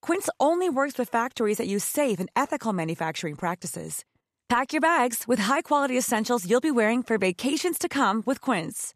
Quince only works with factories that use safe and ethical manufacturing practices. Pack your bags with high quality essentials you'll be wearing for vacations to come with Quince.